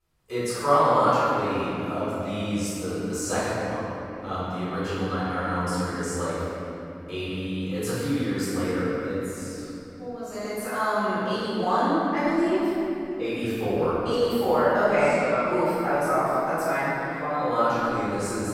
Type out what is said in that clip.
it's chronologically of these the, the second one um the original nightmare on elm street is like 80 it's a few years later it's what was it it's um 81 i believe 84 84 okay so, oof i was off that's fine chronologically this is